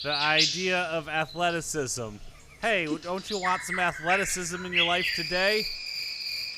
The idea of athleticism. Hey, don't you want some athleticism in your life today?